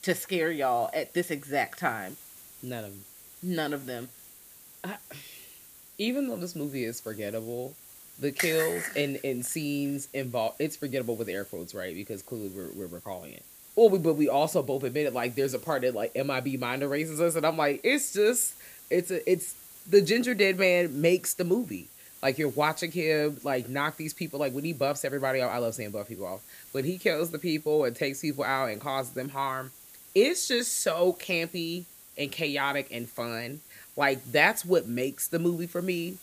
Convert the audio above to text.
to scare y'all at this exact time. None of them. None of them. I- Even though this movie is forgettable, the kills and, and scenes involve its forgettable with air quotes, right? Because clearly we're, we're recalling it. Well, we, but we also both admit it. Like, there's a part that like MIB mind erases us, and I'm like, it's just—it's its the Ginger Dead Man makes the movie. Like you're watching him like knock these people like when he buffs everybody off. I love saying buff people off when he kills the people and takes people out and causes them harm. It's just so campy and chaotic and fun like that's what makes the movie for me